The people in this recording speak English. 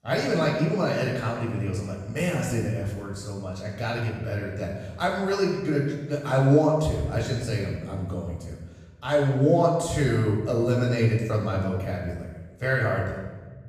I even like, even when I edit comedy videos, I'm like, man, I say the F word so much. I got to get better at that. I'm really going to, I want to. I shouldn't say I'm, I'm going to. I want to eliminate it from my vocabulary. Very hard, though.